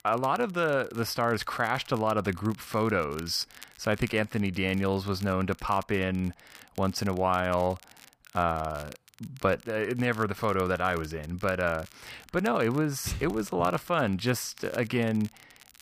a lot of the, the stars crashed a lot of the group photos, so I think Anthony Daniels was known to pop in once in a while, uh, but uh, never the photo that I was in. But uh, but no, it was it was a lot of fun. Just again,